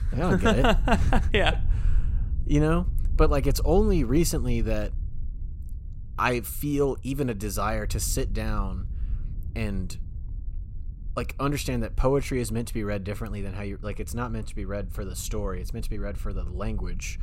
don't get it. yeah. you know? but like it's only recently that i feel even a desire to sit down and like understand that poetry is meant to be read differently than how you like it's not meant to be read for the story it's meant to be read for the language